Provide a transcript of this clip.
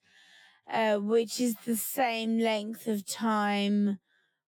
uh, which is the same length of time